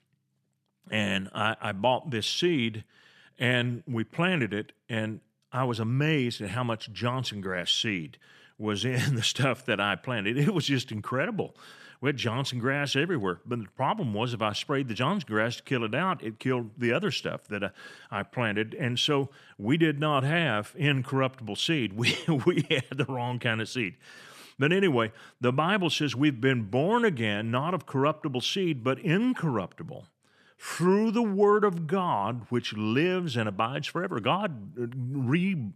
and I I bought this seed. And we planted it, and I was amazed at how much Johnson grass seed was in the stuff that I planted. It was just incredible. We had Johnson grass everywhere. But the problem was, if I sprayed the Johnson grass to kill it out, it killed the other stuff that I planted. And so we did not have incorruptible seed, we, we had the wrong kind of seed. But anyway, the Bible says we've been born again, not of corruptible seed, but incorruptible through the word of god which lives and abides forever god re, uh,